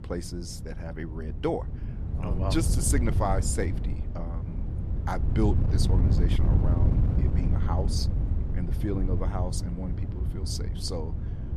places that have a red door. Oh, wow. um, just to signify safety. Um, I built this organization around it being a house. And the feeling of a house, and wanting people to feel safe. So, uh,